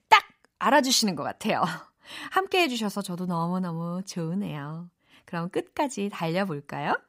딱! 알아주시는 것 같아요. 함께 해주셔서 저도 너무너무 좋으네요. 그럼 끝까지 달려볼까요?